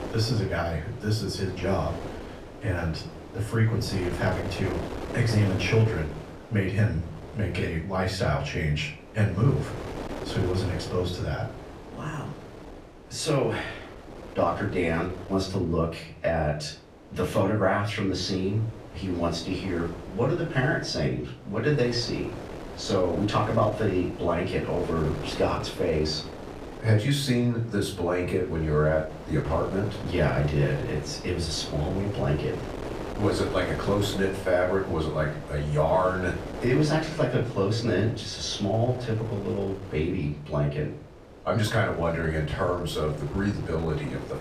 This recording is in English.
this is a guy who this is his job. And the frequency of having to examine children made him make a lifestyle change and move. So he wasn't exposed to that. Wow. So. Dr. Dan wants to look at the photographs from the scene. He wants to hear what are the parents saying? What did they see? So, we talk about the blanket over Scott's face. Had you seen this blanket when you were at the apartment? Yeah, I did. It's it was a small little blanket. Was it like a close knit fabric? Was it like a yarn? It was actually like a close knit, just a small typical little baby blanket. I'm just kind of wondering in terms of the breathability of the